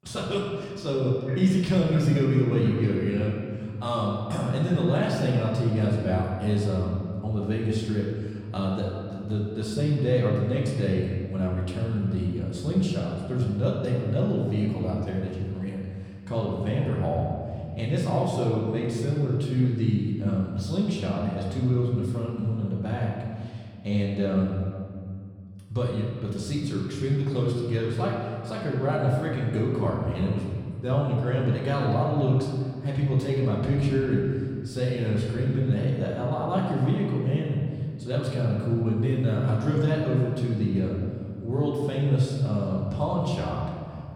so so easy come easy go either way you go you know um, and then the last thing i'll tell you guys about is um on the vegas strip uh, the, the the the same day or the next day when i returned the uh, slingshots there's another they have another little vehicle out there that you can rent called a vanderhall and it's also made similar to the um, slingshot it has two wheels in the front and one in the back and um but you, but the seats are extremely close together. It's like it's like you're riding a freaking go kart, man. It was down on the ground, but it got a lot of looks. I had people taking my picture and say, you know, screaming, "Hey, that, I, li- I like your vehicle, man!" And so that was kind of cool. And then uh, I drove that over to the uh, world famous uh, pawn shop,